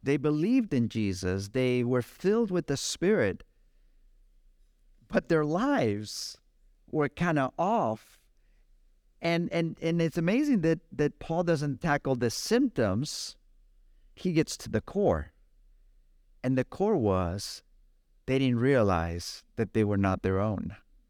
they believed in Jesus, they were filled with the Spirit, but their lives were kind of off and, and and it's amazing that that Paul doesn't tackle the symptoms. he gets to the core, and the core was they didn't realize that they were not their own.